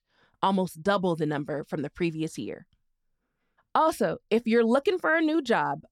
almost double the number from the previous year. Also, if you're looking for a new job,